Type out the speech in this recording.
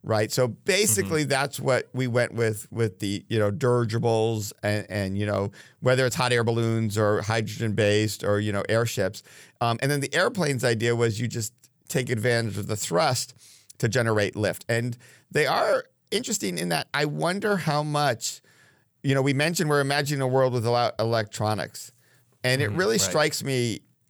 right so basically mm-hmm. that's what we went with with the you know dirigibles and, and you know whether it's hot air balloons or hydrogen based or you know airships um, and then the airplane's idea was you just take advantage of the thrust to generate lift and they are interesting in that i wonder how much you know, we mentioned we're imagining a world without electronics. And it mm, really right. strikes me,